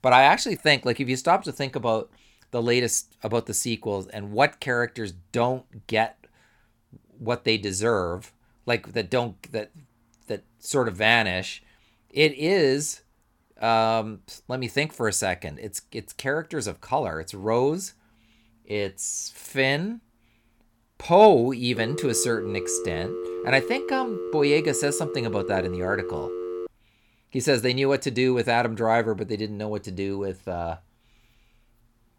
But I actually think like if you stop to think about the latest about the sequels and what characters don't get what they deserve, like that don't that that sort of vanish, it is um, let me think for a second. It's it's characters of color. It's Rose. It's Finn. Poe, even to a certain extent, and I think um, Boyega says something about that in the article. He says they knew what to do with Adam Driver, but they didn't know what to do with uh,